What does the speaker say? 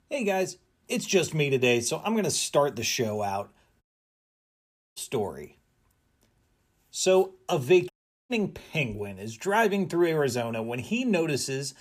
Hey guys, it's just me today, so I'm going to start the show out story. So, a vacationing penguin is driving through Arizona when he notices